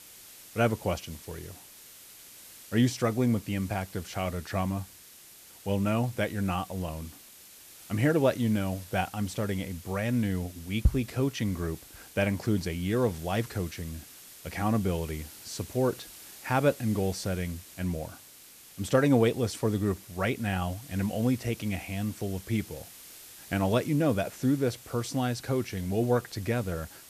But I have a question for you. Are you struggling with the impact of childhood trauma? Well, know that you're not alone. I'm here to let you know that I'm starting a brand new weekly coaching group that includes a year of live coaching, accountability, support, habit and goal setting, and more. I'm starting a waitlist for the group right now and I'm only taking a handful of people. And I'll let you know that through this personalized coaching, we'll work together